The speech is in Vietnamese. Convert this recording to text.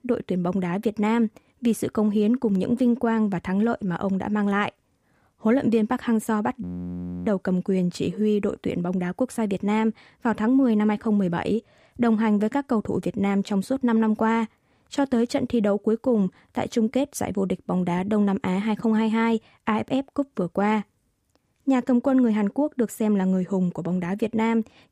đội tuyển bóng đá Việt Nam vì sự công hiến cùng những vinh quang và thắng lợi mà ông đã mang lại. Hỗ luyện viên Park Hang-seo bắt đầu cầm quyền chỉ huy đội tuyển bóng đá quốc gia Việt Nam vào tháng 10 năm 2017, đồng hành với các cầu thủ Việt Nam trong suốt 5 năm qua, cho tới trận thi đấu cuối cùng tại chung kết giải vô địch bóng đá Đông Nam Á 2022 AFF Cup vừa qua. Nhà cầm quân người Hàn Quốc được xem là người hùng của bóng đá Việt Nam